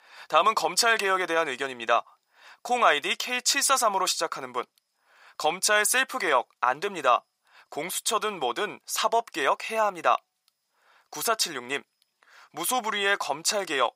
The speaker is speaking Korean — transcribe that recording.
다음은 검찰 개혁에 대한 의견입니다. 콩 아이디 K743으로 시작하는 분. 검찰 셀프 개혁 안 됩니다. 공수처든 뭐든 사법 개혁 해야 합니다. 9476님. 무소불위의 검찰 개혁